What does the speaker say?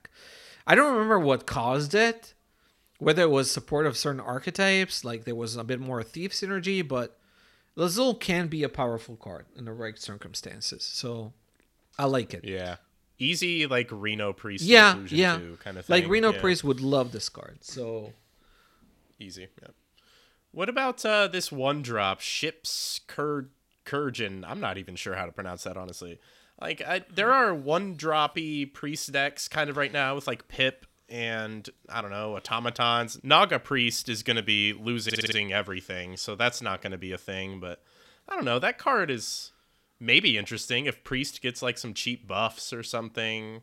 I don't remember what caused it, whether it was support of certain archetypes, like there was a bit more thief synergy. But L'Azul can be a powerful card in the right circumstances, so I like it. Yeah, easy like Reno priest inclusion yeah, to yeah. too, kind of thing. like Reno yeah. priest would love this card. So easy, yeah what about uh, this one drop ships Cur- curgen? i'm not even sure how to pronounce that honestly like I, there are one droppy priest decks kind of right now with like pip and i don't know automatons naga priest is going to be losing everything so that's not going to be a thing but i don't know that card is maybe interesting if priest gets like some cheap buffs or something